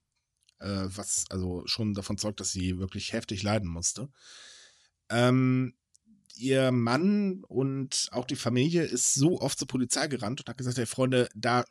was also schon davon zeugt, dass sie wirklich heftig leiden musste. Ähm, ihr Mann und auch die Familie ist so oft zur Polizei gerannt und hat gesagt, hey Freunde, da